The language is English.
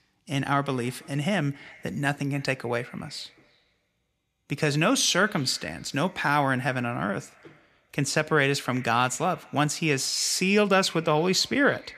in our belief in Him that nothing can take away from us. Because no circumstance, no power in heaven and earth can separate us from God's love. Once He has sealed us with the Holy Spirit,